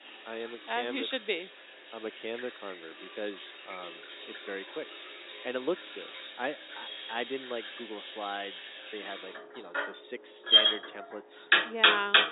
I am a As Canva, you should be. I'm a Canva convert because um it's very quick and it looks good. I, I, I didn't like Google Slides. They had like, you know, the six standard templates. Yeah.